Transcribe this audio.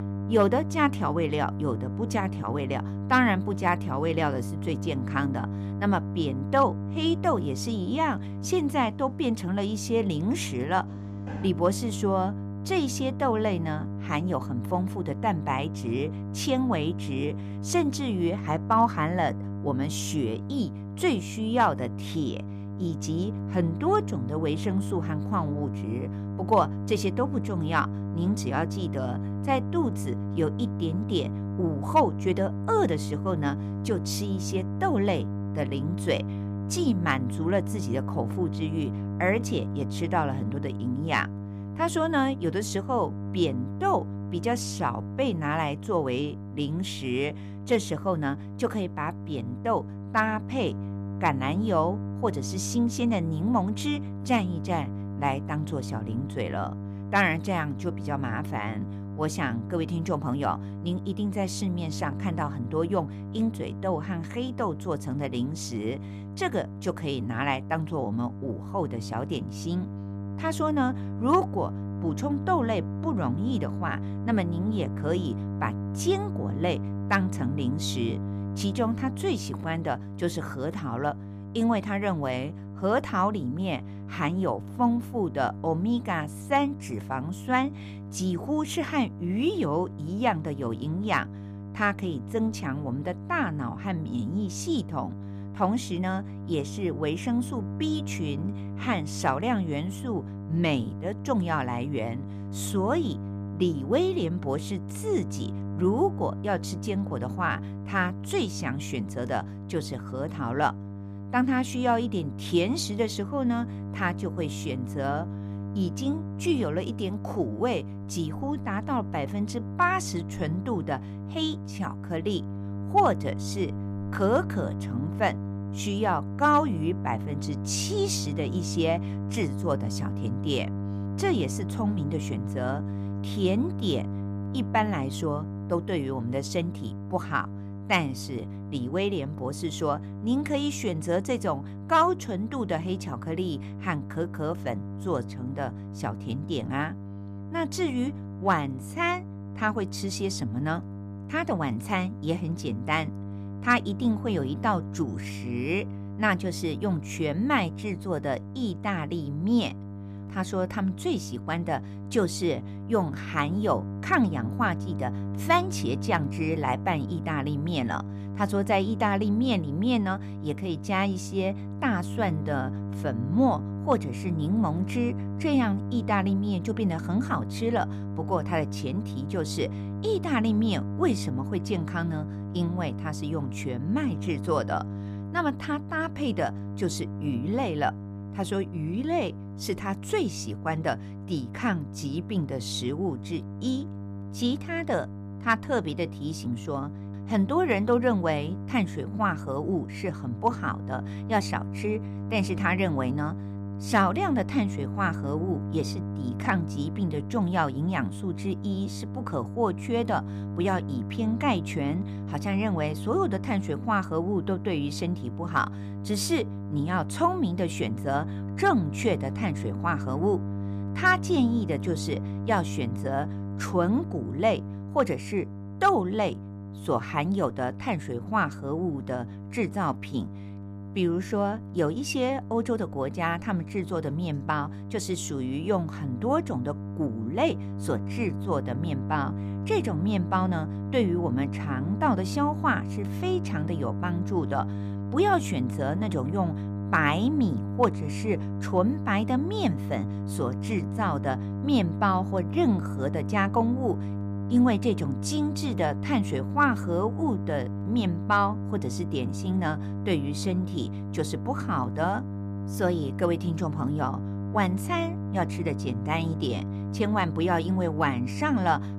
，有的加调味料，有的不加调味料。当然不加调味料的是最健康的。那么扁豆、黑豆也是一样，现在都变成了一些零食了。李博士说。这些豆类呢，含有很丰富的蛋白质、纤维质，甚至于还包含了我们血液最需要的铁，以及很多种的维生素和矿物质。不过这些都不重要，您只要记得，在肚子有一点点午后觉得饿的时候呢，就吃一些豆类的零嘴，既满足了自己的口腹之欲，而且也吃到了很多的营养。他说呢，有的时候扁豆比较少被拿来作为零食，这时候呢，就可以把扁豆搭配橄榄油或者是新鲜的柠檬汁蘸一蘸，来当做小零嘴了。当然这样就比较麻烦。我想各位听众朋友，您一定在市面上看到很多用鹰嘴豆和黑豆做成的零食，这个就可以拿来当做我们午后的小点心。他说呢，如果补充豆类不容易的话，那么您也可以把坚果类当成零食。其中他最喜欢的就是核桃了，因为他认为核桃里面含有丰富的欧米伽三脂肪酸，几乎是和鱼油一样的有营养，它可以增强我们的大脑和免疫系统。同时呢，也是维生素 B 群和少量元素镁的重要来源。所以，李威廉博士自己如果要吃坚果的话，他最想选择的就是核桃了。当他需要一点甜食的时候呢，他就会选择已经具有了一点苦味、几乎达到百分之八十纯度的黑巧克力，或者是可可成分。需要高于百分之七十的一些制作的小甜点，这也是聪明的选择。甜点一般来说都对于我们的身体不好，但是李威廉博士说，您可以选择这种高纯度的黑巧克力和可可粉做成的小甜点啊。那至于晚餐，他会吃些什么呢？他的晚餐也很简单。它一定会有一道主食，那就是用全麦制作的意大利面。他说：“他们最喜欢的就是用含有抗氧化剂的番茄酱汁来拌意大利面了。他说，在意大利面里面呢，也可以加一些大蒜的粉末或者是柠檬汁，这样意大利面就变得很好吃了。不过，它的前提就是意大利面为什么会健康呢？因为它是用全麦制作的。那么，它搭配的就是鱼类了。他说，鱼类。”是他最喜欢的抵抗疾病的食物之一。其他的，他特别的提醒说，很多人都认为碳水化合物是很不好的，要少吃。但是他认为呢？少量的碳水化合物也是抵抗疾病的重要营养素之一，是不可或缺的。不要以偏概全，好像认为所有的碳水化合物都对于身体不好。只是你要聪明的选择正确的碳水化合物。他建议的就是要选择纯谷类或者是豆类所含有的碳水化合物的制造品。比如说，有一些欧洲的国家，他们制作的面包就是属于用很多种的谷类所制作的面包。这种面包呢，对于我们肠道的消化是非常的有帮助的。不要选择那种用白米或者是纯白的面粉所制造的面包或任何的加工物。因为这种精致的碳水化合物的面包或者是点心呢，对于身体就是不好的。所以各位听众朋友，晚餐要吃的简单一点，千万不要因为晚上了